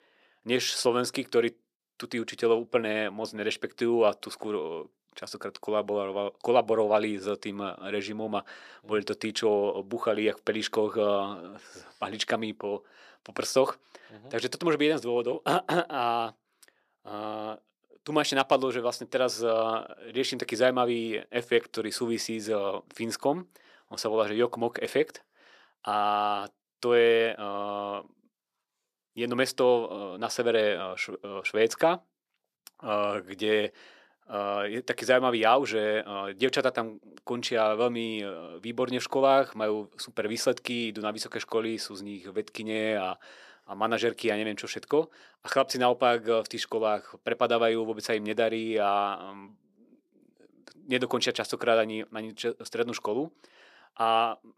než slovenskí, ktorí tu tých učiteľov úplne moc nerespektujú a tu skôr uh, častokrát kolaborovali, kolaborovali s tým režimom a boli to tí, čo buchali jak v peliškoch uh, s paličkami po, po prsoch. Uh-huh. Takže toto môže byť jeden z dôvodov. a, a, tu ma ešte napadlo, že vlastne teraz uh, riešim taký zaujímavý efekt, ktorý súvisí s uh, Fínskom. On sa volá že jokmok efekt. A to je uh, jedno mesto uh, na severe š- Švédska, uh, kde uh, je taký zaujímavý jav, že uh, devčata tam končia veľmi uh, výborne v školách, majú super výsledky, idú na vysoké školy, sú z nich a, a manažerky a ja neviem čo všetko. A chlapci naopak v tých školách prepadávajú, vôbec sa im nedarí a nedokončia častokrát ani strednú školu. A